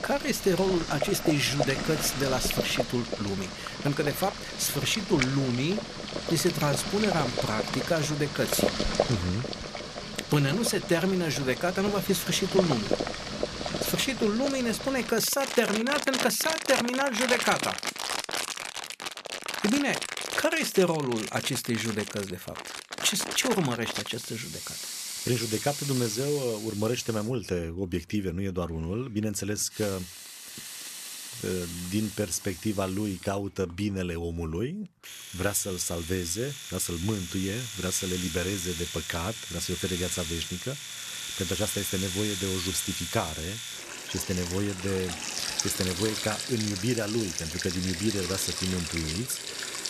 Care este rolul acestei judecăți de la sfârșitul lumii? Pentru că, de fapt, sfârșitul lumii este transpunerea în practică a judecății. Uh-huh. Până nu se termină judecata, nu va fi sfârșitul lumii. Sfârșitul lumii ne spune că s-a terminat pentru că s-a terminat judecata. E bine, care este rolul acestei judecăți, de fapt? Ce, ce urmărește acest judecată? Prin judecată, Dumnezeu urmărește mai multe obiective, nu e doar unul. Bineînțeles că, din perspectiva Lui, caută binele omului, vrea să-l salveze, vrea să-l mântuie, vrea să le libereze de păcat, vrea să-i ofere viața veșnică. Pentru aceasta este nevoie de o justificare și este nevoie, de, este nevoie ca în iubirea Lui, pentru că din iubire vrea să fie mântuiți,